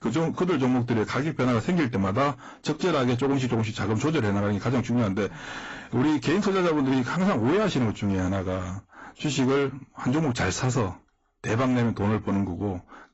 그종 그들 종목들의 가격 변화가 생길 때마다 적절하게 조금씩 조금씩 자금 조절해 나가는 게 가장 중요한데 우리 개인 투자자분들이 항상 오해하시는 것 중에 하나가 주식을 한 종목 잘 사서 대박 내면 돈을 버는 거고